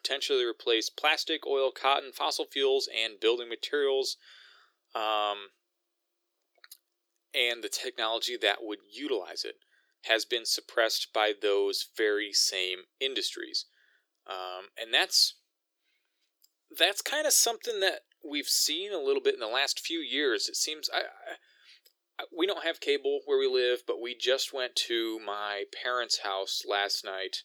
replace plastic, oil, cotton, fossil fuels, and building materials, um, and the technology that would utilize it has been suppressed by those very same industries, um, and that's that's kind of something that we've seen a little bit in the last few years. It seems I. I We don't have cable where we live, but we just went to my parents' house last night